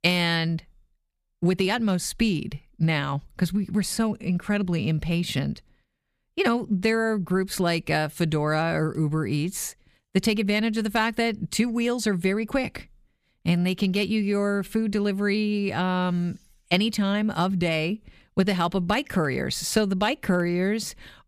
and with the utmost speed now, because we, we're so incredibly impatient. You know, there are groups like uh, Fedora or Uber Eats that take advantage of the fact that two wheels are very quick and they can get you your food delivery um, any time of day with the help of bike couriers. So, the bike couriers